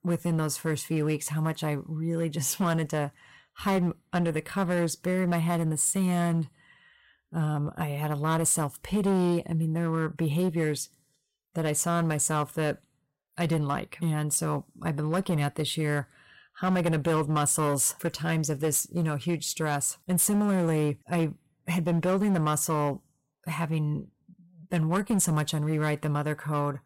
within those first few weeks how much I really just wanted to hide under the covers bury my head in the sand. Um, I had a lot of self-pity I mean there were behaviors, that I saw in myself that I didn't like. And so I've been looking at this year how am I going to build muscles for times of this, you know, huge stress? And similarly, I had been building the muscle having been working so much on Rewrite the Mother Code